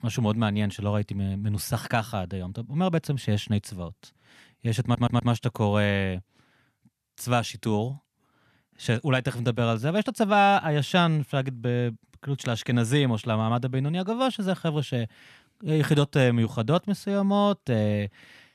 משהו מאוד מעניין שלא ראיתי מנוסח ככה עד היום. אתה אומר בעצם שיש שני צבאות. יש את מה שאתה קורא צבא השיטור, שאולי תכף נדבר על זה, אבל יש את הצבא הישן, אפשר להגיד, בקלות של האשכנזים או של המעמד הבינוני הגבוה, שזה חבר'ה שיחידות uh, מיוחדות מסוימות,